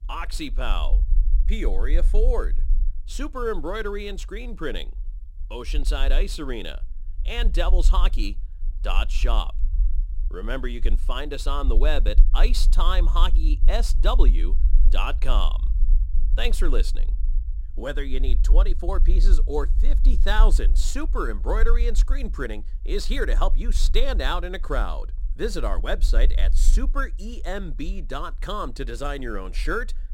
OxyPow, Peoria Ford, Super Embroidery and Screen Printing, Oceanside Ice Arena, and DevilsHockey.shop. Remember, you can find us on the web at IceTimeHockeySW.com. Thanks for listening. Whether you need 24 pieces or 50,000, Super Embroidery and Screen Printing is here to help you stand out in a crowd. Visit our website at superemb.com to design your own shirt,